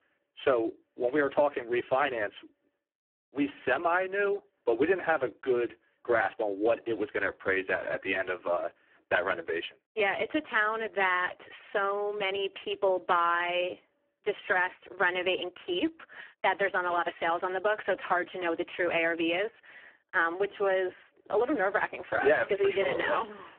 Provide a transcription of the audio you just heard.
So when we were talking refinance, we semi knew, but we didn't have a good grasp on what it was going to appraise at at the end of uh, that renovation. Yeah, it's a town that so many people buy, distressed, renovate, and keep. That there's not mm-hmm. a lot of sales on the book, so it's hard to know what the true ARV is. Um, which was a little nerve wracking for us yeah, because for we didn't sure know.